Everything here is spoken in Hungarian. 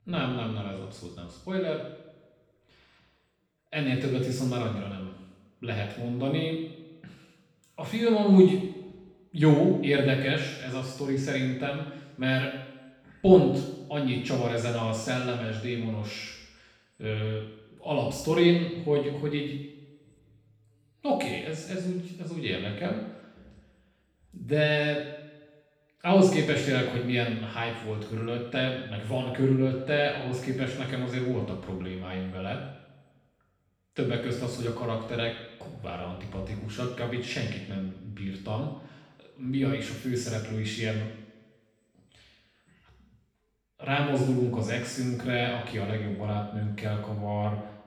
Nem, nem, nem, ez abszolút nem spoiler. Ennél többet viszont már annyira nem lehet mondani. A film amúgy jó, érdekes, ez a sztori szerintem, mert pont annyit csavar ezen a szellemes, démonos alapsztorin, hogy, hogy így oké, okay, ez, ez, úgy, ez úgy érdekel. De ahhoz képest tényleg, hogy milyen hype volt körülötte, meg van körülötte, ahhoz képest nekem azért voltak problémáim vele többek közt az, hogy a karakterek kurvára antipatikusak, amit senkit nem bírtam. Mia is, a főszereplő is ilyen rámozdulunk az exünkre, aki a legjobb barátnőnkkel kavar,